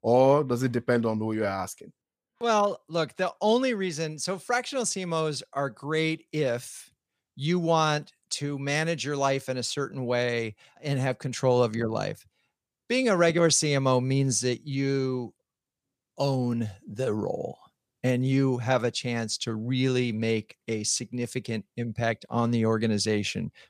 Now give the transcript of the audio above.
or does it depend on who you're asking? Well, look, the only reason so fractional CMOs are great if you want to manage your life in a certain way and have control of your life. Being a regular CMO means that you own the role and you have a chance to really make a significant impact on the organization